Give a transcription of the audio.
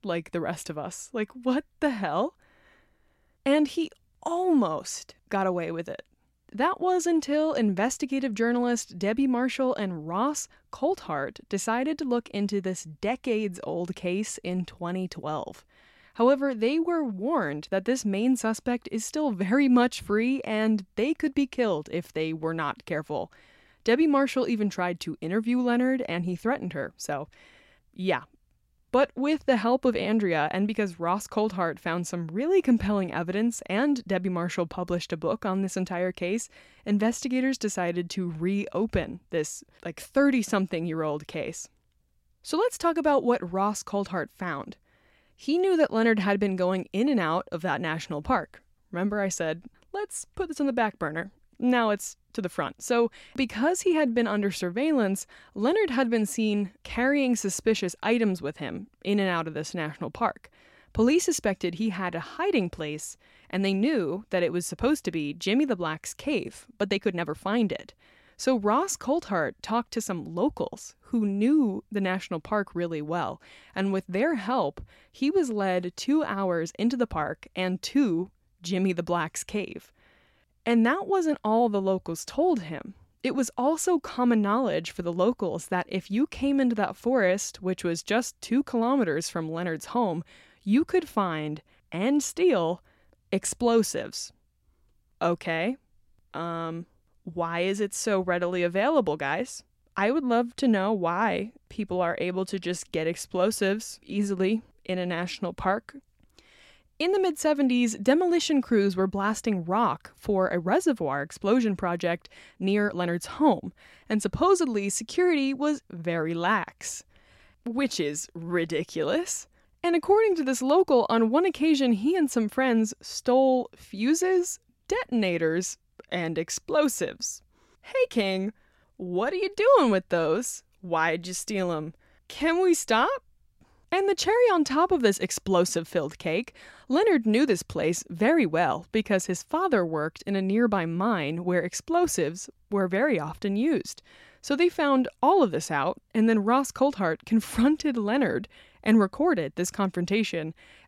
like the rest of us like what the hell and he almost got away with it that was until investigative journalist debbie marshall and ross colthart decided to look into this decades-old case in 2012. however they were warned that this main suspect is still very much free and they could be killed if they were not careful debbie marshall even tried to interview leonard and he threatened her so yeah. But with the help of Andrea, and because Ross Coldhart found some really compelling evidence and Debbie Marshall published a book on this entire case, investigators decided to reopen this like 30-something year old case. So let's talk about what Ross Coldhart found. He knew that Leonard had been going in and out of that national park. Remember I said, let's put this on the back burner now it's to the front so because he had been under surveillance leonard had been seen carrying suspicious items with him in and out of this national park police suspected he had a hiding place and they knew that it was supposed to be jimmy the black's cave but they could never find it so ross colthart talked to some locals who knew the national park really well and with their help he was led two hours into the park and to jimmy the black's cave and that wasn't all the locals told him. It was also common knowledge for the locals that if you came into that forest, which was just two kilometers from Leonard's home, you could find and steal explosives. Ok, um, why is it so readily available, guys? I would love to know why people are able to just get explosives easily in a national park. In the mid 70s, demolition crews were blasting rock for a reservoir explosion project near Leonard's home, and supposedly security was very lax. Which is ridiculous. And according to this local, on one occasion he and some friends stole fuses, detonators, and explosives. Hey King, what are you doing with those? Why'd you steal them? Can we stop? And the cherry on top of this explosive-filled cake, Leonard knew this place very well because his father worked in a nearby mine where explosives were very often used. So they found all of this out, and then Ross Coldheart confronted Leonard and recorded this confrontation,